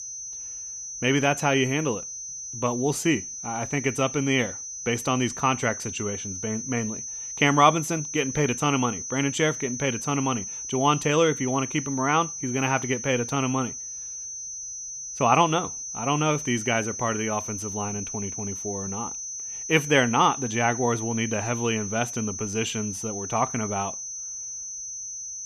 Maybe that's how you handle it. But we'll see. I think it's up in the air based on these contract situations mainly. Cam Robinson getting paid a ton of money. Brandon Sheriff getting paid a ton of money. Jawan Taylor, if you want to keep him around, he's going to have to get paid a ton of money. So I don't know. I don't know if these guys are part of the offensive line in 2024 or not. If they're not, the Jaguars will need to heavily invest in the positions that we're talking about